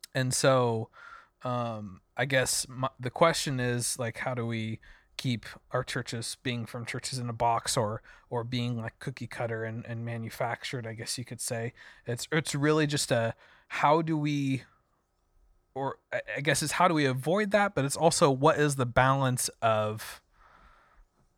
and so, um, I guess my, the question is like, how do we keep our churches being from churches in a box or, or being like cookie cutter and, and manufactured? I guess you could say it's, it's really just a, how do we, or I guess is how do we avoid that? But it's also, what is the balance of.